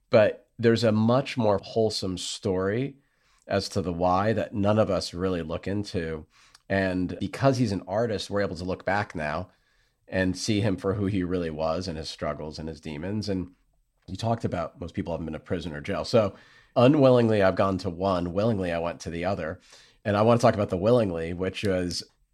But there's a much more wholesome story as to the why that none of us really look into. And because he's an artist, we're able to look back now and see him for who he really was and his struggles and his demons. And you talked about most people haven't been to prison or jail. So, Unwillingly, I've gone to one. Willingly, I went to the other, and I want to talk about the willingly, which is,